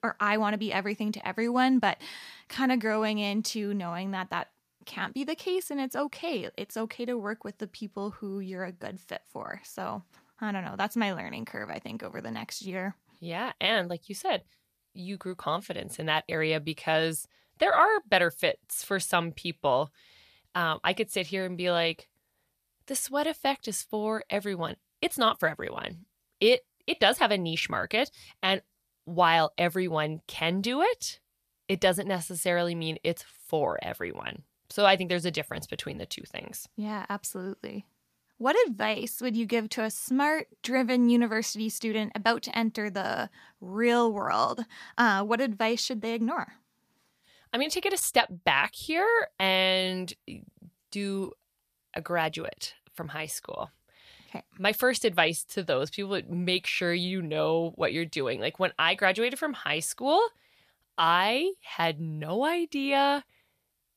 or I want to be everything to everyone, but kind of growing into knowing that that can't be the case and it's okay it's okay to work with the people who you're a good fit for so i don't know that's my learning curve i think over the next year yeah and like you said you grew confidence in that area because there are better fits for some people um, i could sit here and be like the sweat effect is for everyone it's not for everyone it it does have a niche market and while everyone can do it it doesn't necessarily mean it's for everyone so, I think there's a difference between the two things. Yeah, absolutely. What advice would you give to a smart, driven university student about to enter the real world? Uh, what advice should they ignore? I'm going to take it a step back here and do a graduate from high school. Okay. My first advice to those people would make sure you know what you're doing. Like when I graduated from high school, I had no idea.